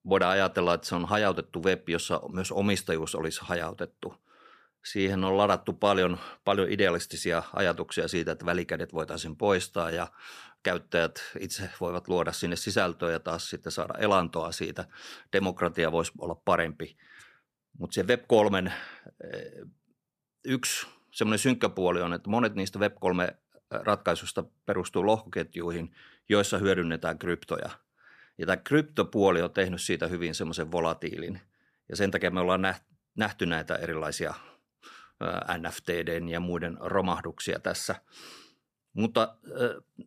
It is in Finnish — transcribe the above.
voidaan ajatella, että se on hajautettu web, jossa myös omistajuus olisi hajautettu – siihen on ladattu paljon, paljon idealistisia ajatuksia siitä, että välikädet voitaisiin poistaa ja käyttäjät itse voivat luoda sinne sisältöä ja taas sitten saada elantoa siitä. Demokratia voisi olla parempi. Mutta se Web3, yksi semmoinen synkkä puoli on, että monet niistä web 3 ratkaisusta perustuu lohkoketjuihin, joissa hyödynnetään kryptoja. Ja tämä kryptopuoli on tehnyt siitä hyvin semmoisen volatiilin. Ja sen takia me ollaan nähty näitä erilaisia NFTden ja muiden romahduksia tässä, mutta